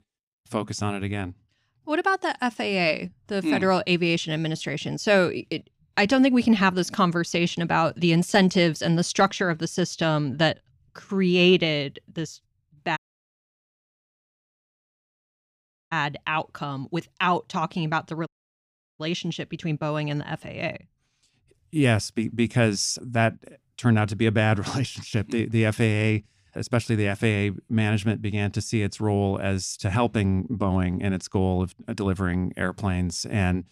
focus on it again. What about the FAA, the mm. Federal Aviation Administration? So it, I don't think we can have this conversation about the incentives and the structure of the system that created this bad outcome without talking about the relationship between Boeing and the FAA. Yes, be, because that turned out to be a bad relationship the, the faa especially the faa management began to see its role as to helping boeing in its goal of delivering airplanes and